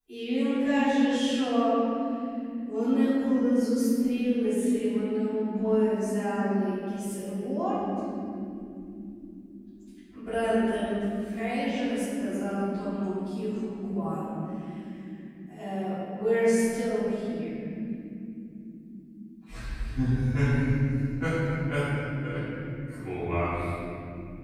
І він каже, що вони, коли зустрілися і вони обоє взяли якийсь аурд. Бренден Фрейджер сказав тому: Кіху Кун: uh, We're still here.